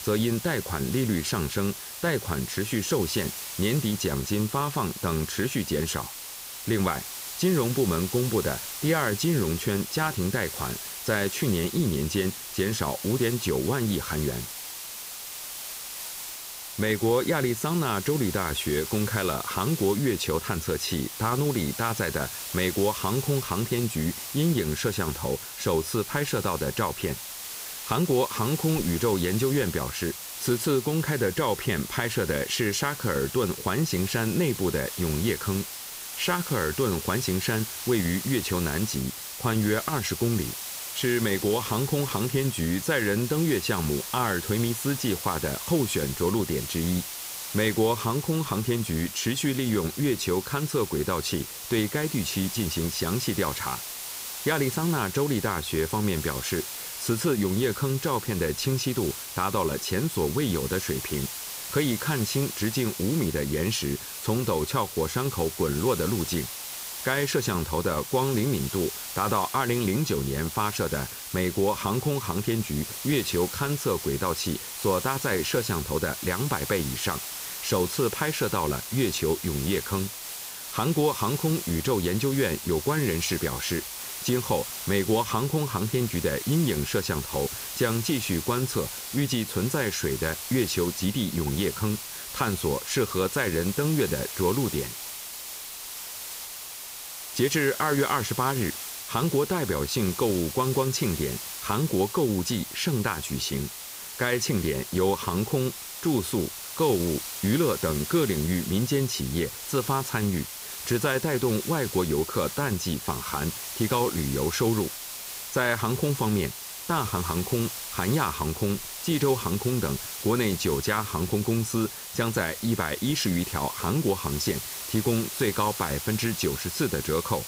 则因贷款利率上升、贷款持续受限、年底奖金发放等持续减少。另外，金融部门公布的第二金融圈家庭贷款在去年一年间减少5.9万亿韩元。美国亚利桑那州立大学公开了韩国月球探测器“达努里”搭载的美国航空航天局阴影摄像头首次拍摄到的照片。韩国航空宇宙研究院表示，此次公开的照片拍摄的是沙克尔顿环形山内部的永夜坑。沙克尔顿环形山位于月球南极，宽约二十公里。是美国航空航天局载人登月项目阿尔忒弥斯计划的候选着陆点之一。美国航空航天局持续利用月球勘测轨道器对该地区进行详细调查。亚利桑那州立大学方面表示，此次永夜坑照片的清晰度达到了前所未有的水平，可以看清直径五米的岩石从陡峭火山口滚落的路径。该摄像头的光灵敏度达到2009年发射的美国航空航天局月球勘测轨道器所搭载摄像头的两百倍以上，首次拍摄到了月球永夜坑。韩国航空宇宙研究院有关人士表示，今后美国航空航天局的阴影摄像头将继续观测预计存在水的月球极地永夜坑，探索适合载人登月的着陆点。截至二月二十八日，韩国代表性购物观光庆典“韩国购物季”盛大举行。该庆典由航空、住宿、购物、娱乐等各领域民间企业自发参与，旨在带动外国游客淡季访韩，提高旅游收入。在航空方面。大韩航,航空、韩亚航空、济州航空等国内九家航空公司将在一百一十余条韩国航线提供最高百分之九十四的折扣